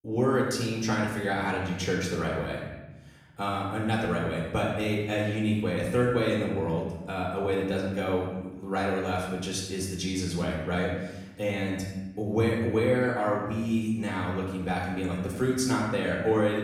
we're a team trying to figure out how to do church the right way uh, not the right way but a, a unique way a third way in the world uh, a way that doesn't go right or left but just is the jesus way right and where where are we now looking back and being like the fruit's not there or it,